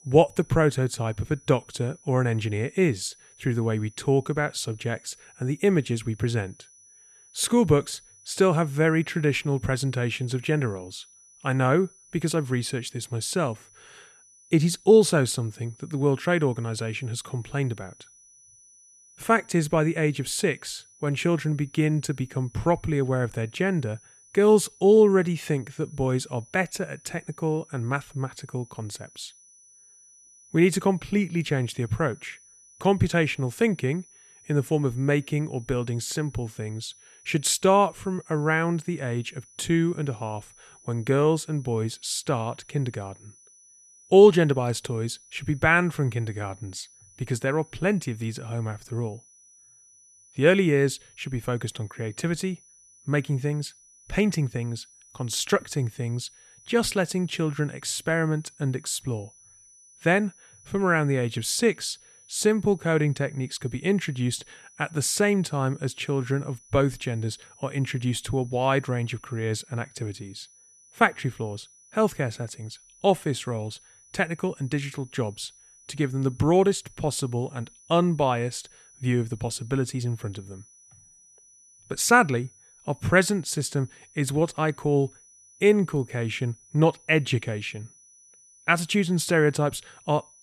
what the prototype of a doctor or an engineer is through the way we talk about subjects and the images we present. School books still have very traditional presentations of gender roles. I know because I've researched this myself it is also something that the world trade organization has complained about. fact is by the age of six when children begin to become properly aware of their gender girls already think that boys are better at technical and mathematical concepts we need to completely change the approach computational thinking in the form of making or building simple things should start from around the age of two and a half when girls and boys start kindergarten. All gender biased toys should be banned from kindergartens because there are plenty of these at home after all. The early years should be focused on creativity, making things, painting things, constructing things, just letting children experiment and explore. Then, from around the age of six, simple coding techniques could be introduced at the same time as children of both genders are introduced to a wide range of careers and activities factory floors, healthcare settings, office roles. Technical and digital jobs to give them the broadest possible and unbiased view of the possibilities in front of them. But sadly, our present system is what I call inculcation, not education. Attitudes and stereotypes are